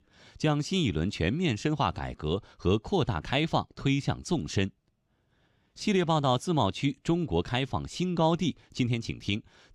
，将新一轮全面深化改革和扩大开放推向纵深。系列报道《自贸区：中国开放新高地》。今天，请听《